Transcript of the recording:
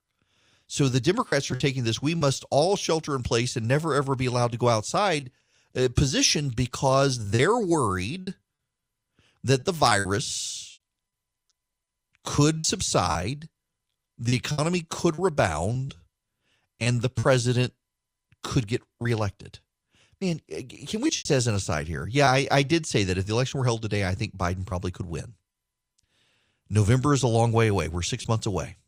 So the Democrats are taking this, we must all shelter in place and never ever be allowed to go outside uh, position because they're worried that the virus could subside. The economy could rebound. And the president could get reelected. Man, can we just, as an aside here, yeah, I, I did say that if the election were held today, I think Biden probably could win. November is a long way away. We're six months away.